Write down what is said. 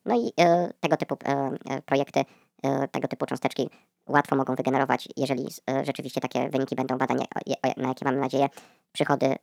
No i tego typu projekty, tego typu cząsteczki łatwo mogą wygenerować, jeżeli rzeczywiście takie wyniki będą badania, na jakie mam nadzieję. Przychody